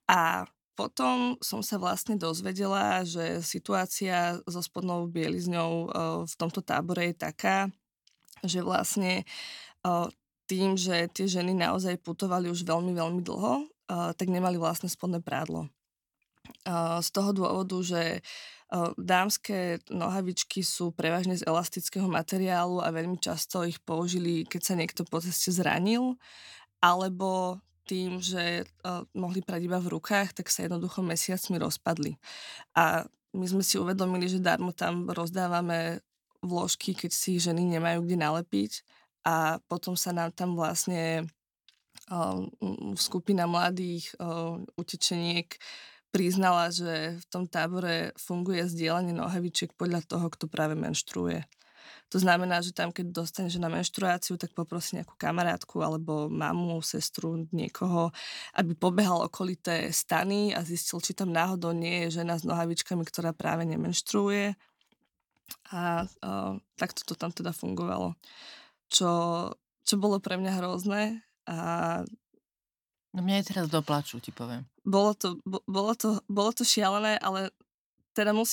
A potom som sa vlastne dozvedela, že situácia so spodnou bielizňou v tomto tábore je taká, že vlastne tým, že tie ženy naozaj putovali už veľmi, veľmi dlho, tak nemali vlastne spodné prádlo. Z toho dôvodu, že dámske nohavičky sú prevažne z elastického materiálu a veľmi často ich použili, keď sa niekto po ceste zranil, alebo tým, že mohli pradiba v rukách, tak sa jednoducho mesiacmi rozpadli. A my sme si uvedomili, že darmo tam rozdávame Vložky, keď si ženy nemajú kde nalepiť. A potom sa nám tam vlastne um, skupina mladých um, utečeniek priznala, že v tom tábore funguje zdielanie nohavičiek podľa toho, kto práve menštruuje. To znamená, že tam, keď dostane že na menštruáciu, tak poprosi nejakú kamarátku alebo mamu, sestru, niekoho, aby pobehal okolité stany a zistil, či tam náhodou nie je žena s nohavičkami, ktorá práve nemenštruuje a uh, takto to tam teda fungovalo, čo, čo bolo pre mňa hrozné. A no mňa je teraz doplaču, ti poviem. Bolo to, bolo to, bolo to šialené, ale teda